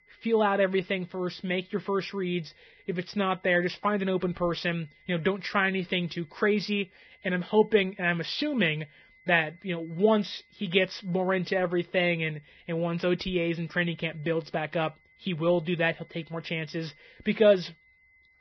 feel out everything first make your first reads if it's not there just find an open person you know don't try anything too crazy and i'm hoping and i'm assuming that you know once he gets more into everything and and once OTAs and training camp builds back up he will do that he'll take more chances because